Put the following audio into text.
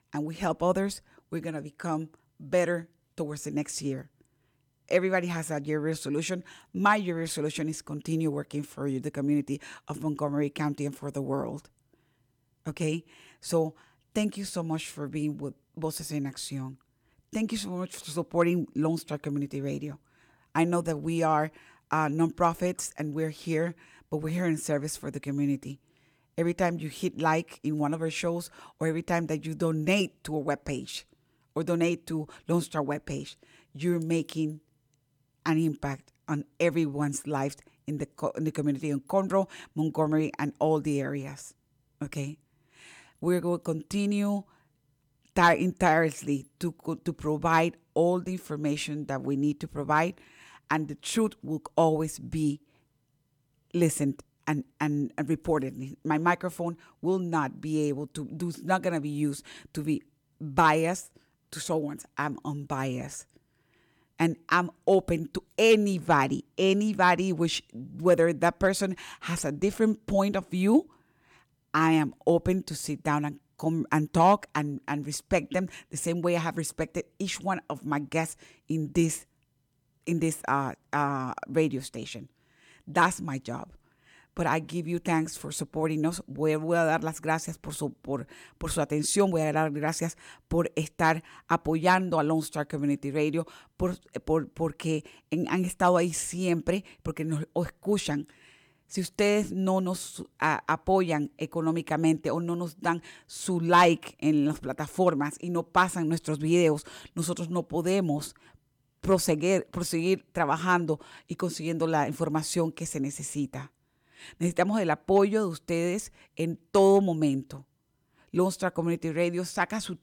and we help others, we're going to become better towards the next year. Everybody has a your real solution. My your solution is continue working for you, the community of Montgomery County and for the world. Okay? So thank you so much for being with Voces in Acción. Thank you so much for supporting Lone Star Community Radio. I know that we are uh, nonprofits and we're here, but we're here in service for the community. Every time you hit like in one of our shows, or every time that you donate to a webpage or donate to Lone Star webpage, you're making an impact on everyone's lives in, co- in the community in Conroe, Montgomery, and all the areas. Okay? We're going to continue tire- tirelessly to, co- to provide all the information that we need to provide, and the truth will always be listened and, and, and reported. My microphone will not be able to, do; it's not going to be used to be biased to someone's. I'm unbiased and i'm open to anybody anybody which, whether that person has a different point of view i am open to sit down and come and talk and, and respect them the same way i have respected each one of my guests in this in this uh, uh, radio station that's my job but I give you thanks for supporting us. Voy a, voy a dar las gracias por su, por, por su atención. Voy a dar gracias por estar apoyando a Lone Star Community Radio por, por, porque en, han estado ahí siempre, porque nos escuchan. Si ustedes no nos a, apoyan económicamente o no nos dan su like en las plataformas y no pasan nuestros videos, nosotros no podemos proseguir, proseguir trabajando y consiguiendo la información que se necesita necesitamos el apoyo de ustedes en todo momento. Lonstra Community Radio saca su